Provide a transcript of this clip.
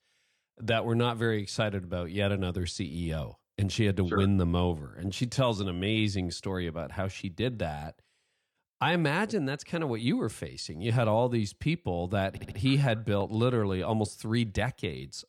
that were not very excited about yet another ceo and she had to sure. win them over and she tells an amazing story about how she did that i imagine that's kind of what you were facing you had all these people that he had built literally almost three decades